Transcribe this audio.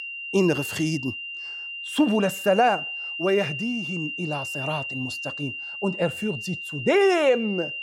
Innerer Frieden. Und er führt sie zu dem